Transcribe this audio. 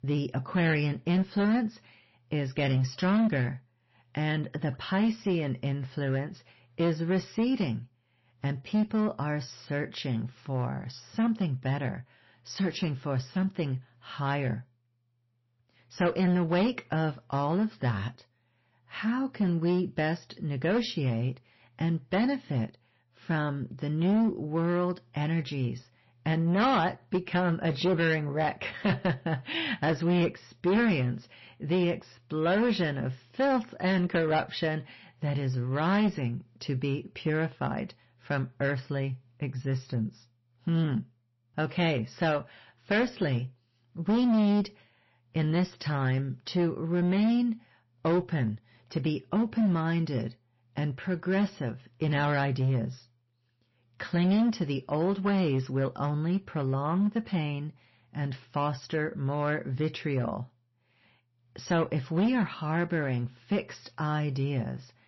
The Aquarian influence is getting stronger, and the Piscean influence is receding, and people are searching for something better, searching for something higher. So, in the wake of all of that, how can we best negotiate and benefit? From the new world energies and not become a gibbering wreck as we experience the explosion of filth and corruption that is rising to be purified from earthly existence. Hmm. Okay, so firstly, we need in this time to remain open, to be open minded. And progressive in our ideas. Clinging to the old ways will only prolong the pain and foster more vitriol. So, if we are harboring fixed ideas